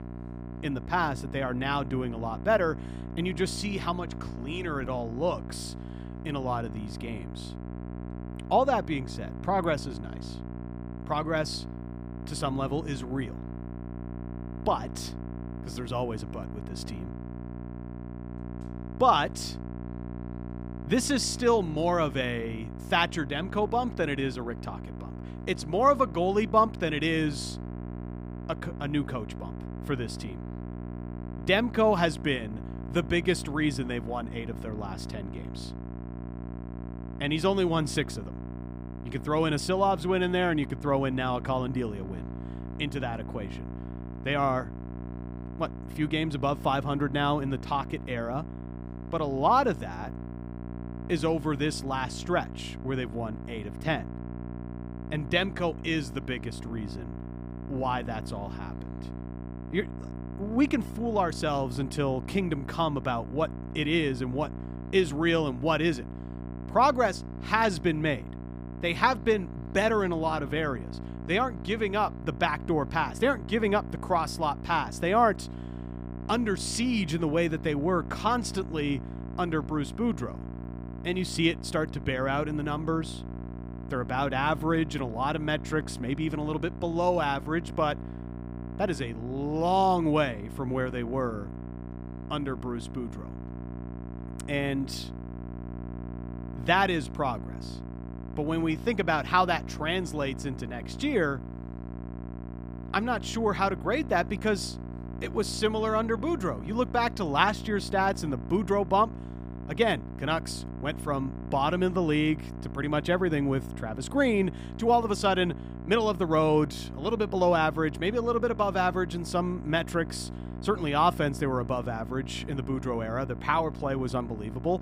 in the past, that they are now doing a lot better, and you just see how much cleaner it all looks in a lot of these games. All that being said, progress is nice. Progress, to some level, is real. But because there's always a but with this team, but this is still more of a Thatcher Demko bump than it is a Rick Tockett bump. It's more of a goalie bump than it is a, a new coach bump for this team. Demko has been the biggest reason they've won eight of their last 10 games. And he's only won six of them. You can throw in a Silov's win in there, and you can throw in now a Colendelia win into that equation. They are, what, a few games above 500 now in the Tocket era. But a lot of that is over this last stretch where they've won eight of 10. And Demko is the biggest reason why that's all happened. You're. We can fool ourselves until kingdom come about what it is and what is real and what isn't. Progress has been made. They have been better in a lot of areas. They aren't giving up the backdoor pass. They aren't giving up the cross slot pass. They aren't under siege in the way that they were constantly under Bruce Boudreaux. And you see it start to bear out in the numbers. They're about average in a lot of metrics, maybe even a little bit below average, but. That is a long way from where they were under Bruce Boudreaux. And that is progress. But when we think about how that translates into next year, I'm not sure how to grade that because it was similar under Boudreau. You look back to last year's stats and the Boudreau bump. Again, Canucks went from bottom in the league to pretty much everything with Travis Green to all of a sudden middle of the road, a little bit below average, maybe a little bit above average in some metrics. Certainly, offense, they were above average in the Boudreau era. The power play was unbelievable.